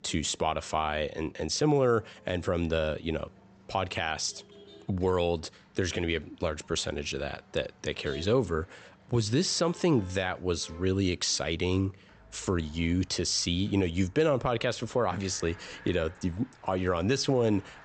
to Spotify and, and similar. And from the you know podcast world there's going to be a large percentage of that, that that carries over was this something that was really exciting for you to see you know you've been on podcasts before obviously you know you are on this one